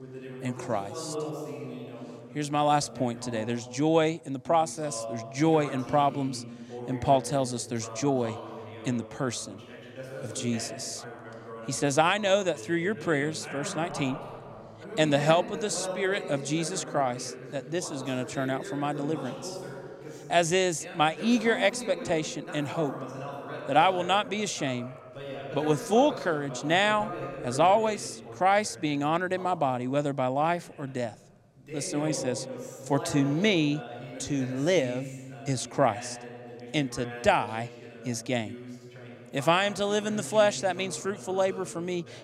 in Christ. Here's my last point today there's joy in the process, there's joy in problems, and Paul tells us there's joy in the person of Jesus. He says, I know that through your prayers, verse 19, and the help of the Spirit of Jesus Christ, that this is going to turn out for my deliverance, as is my eager expectation and hope that i will not be ashamed but with full courage now as always christ being honored in my body whether by life or death listen to what he says for to me to live is christ and to die is gain if i am to live in the flesh that means fruitful labor for me